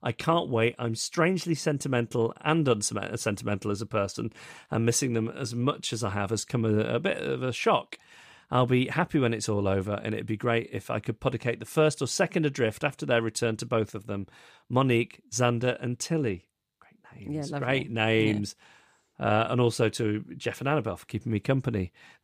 I can't wait. I'm strangely sentimental and unsentimental as a person, and missing them as much as I have has come as a bit of a shock. I'll be happy when it's all over, and it'd be great if I could podicate the first or second adrift after their return to both of them Monique, Xander, and Tilly. Great names. Yeah, great names. Yeah. Uh, and also to Jeff and Annabelle for keeping me company